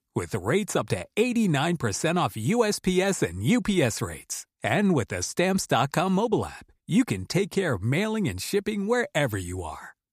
with rates up to 89% off USPS and UPS rates. And with the stamps.com mobile app, you can take care of mailing and shipping wherever you are.